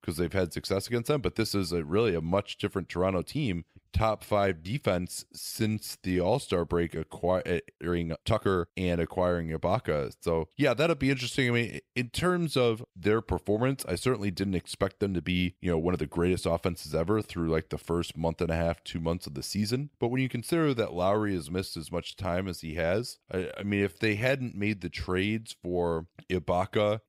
they've had success against them. But this is a, really a much different Toronto team. Top five defense since the All Star break, acquiring Tucker and acquiring Ibaka. So yeah, that'll be interesting. I mean, in terms of their performance, I certainly didn't expect them to be, you know, one of the greatest offenses ever through like the first month and a half, two months of the season. But when you consider that Lowry has missed as much time as he has, I, I mean, if they hadn't made the trades for Ibaka